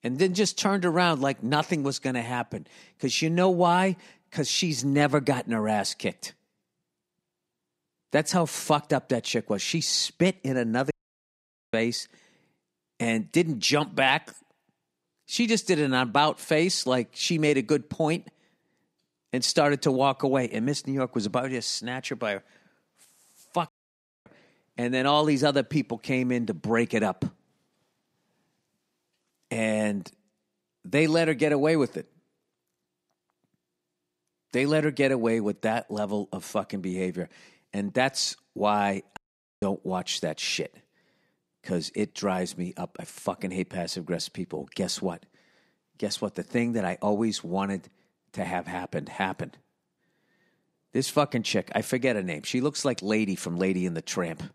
and then just turned around like nothing was going to happen because you know why because she's never gotten her ass kicked that's how fucked up that chick was she spit in another face and didn't jump back she just did an about face like she made a good point and started to walk away and miss new york was about to just snatch her by her fucking and then all these other people came in to break it up and they let her get away with it they let her get away with that level of fucking behavior and that's why don't watch that shit cuz it drives me up i fucking hate passive aggressive people guess what guess what the thing that i always wanted to have happened happened this fucking chick i forget her name she looks like lady from lady in the tramp